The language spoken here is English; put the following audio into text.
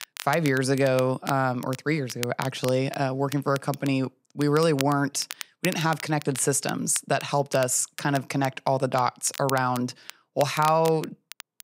five years ago um, or three years ago, actually, uh, working for a company, we really weren't, we didn't have connected systems that helped us kind of connect all the dots around, well, how.